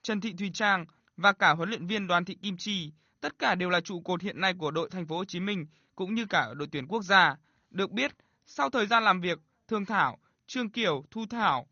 Trần Thị Thùy Trang và cả huấn luyện viên Đoàn Thị Kim Chi, tất cả đều là trụ cột hiện nay của đội Thành phố Hồ Chí Minh cũng như cả đội tuyển quốc gia. Được biết, sau thời gian làm việc, Thương Thảo, Trương Kiều, Thu Thảo,